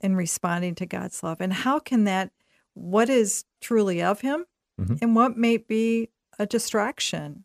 in responding to God's love? and how can that what is truly of him, mm-hmm. and what may be a distraction?